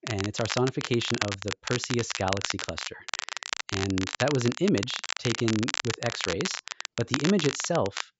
And it's our sonification of the Perseus Galaxy Cluster. And that was an image taken with X rays, but the image itself